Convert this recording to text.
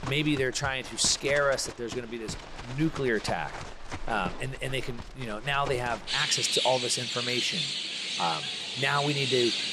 maybe they're trying to scare us that there's going to be this nuclear attack um, and and they can you know now they have access to all this information um, now we need to